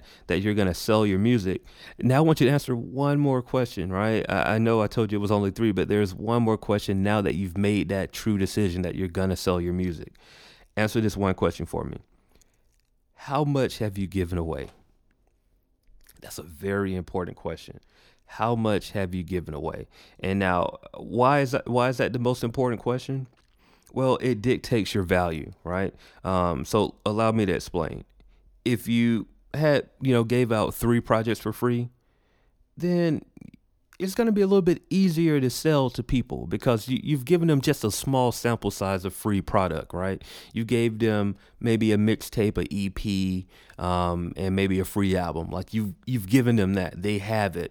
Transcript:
that you're going to sell your music, now I want you to answer one more question. Right? I, I know I told you it was only three, but there's one more question now that you've made that true decision that you're going to sell your music. Answer this one question for me. How much have you given away? that's a very important question how much have you given away and now why is that why is that the most important question well it dictates your value right um, so allow me to explain if you had you know gave out three projects for free then it's gonna be a little bit easier to sell to people because you've given them just a small sample size of free product, right You gave them maybe a mixtape of an EP um, and maybe a free album like you you've given them that they have